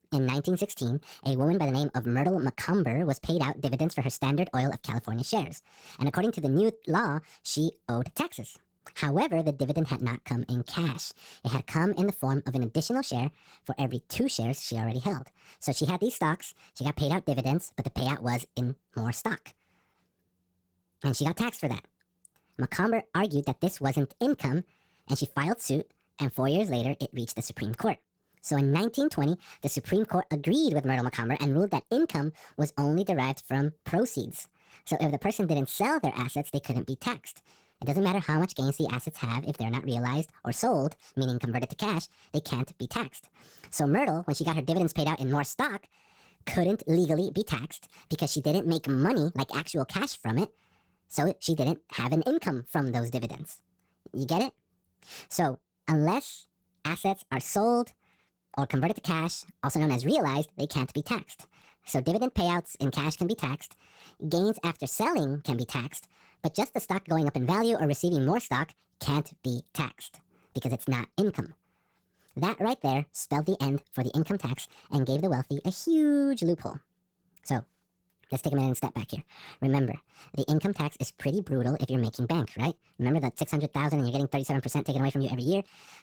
in 1916, a woman by the name of Myrtle McCumber was paid out dividends for her Standard Oil of California shares. And according to the new law, she owed taxes. However, the dividend had not come in cash, it had come in the form of an additional share for every two shares she already held. So she had these stocks, she got paid out dividends, but the payout was in more stock and she got taxed for that macomber argued that this wasn't income and she filed suit and four years later it reached the supreme court so in 1920 the supreme court agreed with myrtle macomber and ruled that income was only derived from proceeds so if the person didn't sell their assets they couldn't be taxed it doesn't matter how much gains the assets have if they're not realized or sold, meaning converted to cash, they can't be taxed. So Myrtle, when she got her dividends paid out in more stock, couldn't legally be taxed because she didn't make money like actual cash from it. So she didn't have an income from those dividends. You get it? So unless assets are sold or converted to cash, also known as realized, they can't be taxed. So, dividend payouts in cash can be taxed. Gains after selling can be taxed. But just the stock going up in value or receiving more stock can't be taxed because it's not income. That right there spelled the end for the income tax and gave the wealthy a huge loophole. So, let's take a minute and step back here. Remember, the income tax is pretty brutal if you're making bank, right? Remember the 600,000 and you're getting 37% taken away from you every year.